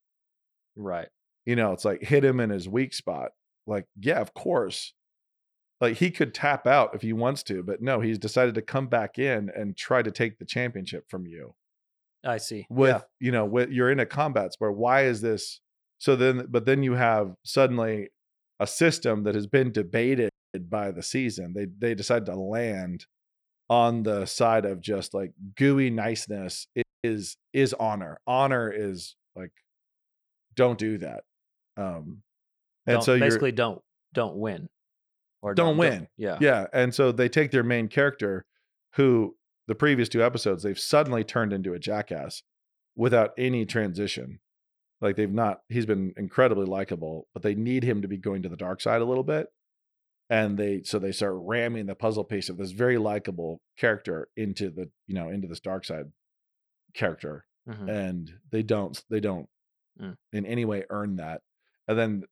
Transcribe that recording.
right? You know it's like hit him in his weak spot. Like yeah, of course. Like he could tap out if he wants to, but no, he's decided to come back in and try to take the championship from you. I see. With yeah. you know with, you're in a combat sport. Why is this? So then, but then you have suddenly a system that has been debated by the season. They they decide to land. On the side of just like gooey niceness is is honor honor is like don't do that um don't, and so basically don't don't win or don't, don't win don't, yeah yeah and so they take their main character who the previous two episodes they've suddenly turned into a jackass without any transition like they've not he's been incredibly likable but they need him to be going to the dark side a little bit And they, so they start ramming the puzzle piece of this very likable character into the, you know, into this dark side character. Mm -hmm. And they don't, they don't Mm. in any way earn that. And then